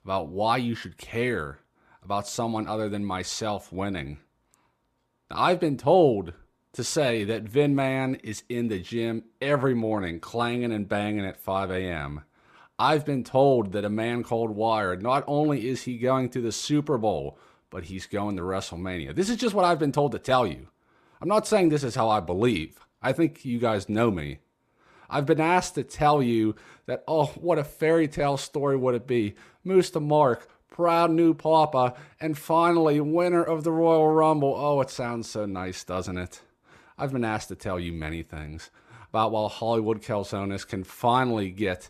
about why you should care about someone other than myself winning I've been told to say that Vin Man is in the gym every morning, clanging and banging at 5 a.m. I've been told that a man called Wired not only is he going to the Super Bowl, but he's going to WrestleMania. This is just what I've been told to tell you. I'm not saying this is how I believe, I think you guys know me. I've been asked to tell you that, oh, what a fairy tale story would it be? Moose to Mark. Proud new papa, and finally winner of the Royal Rumble. Oh, it sounds so nice, doesn't it? I've been asked to tell you many things about why Hollywood Calzonis can finally get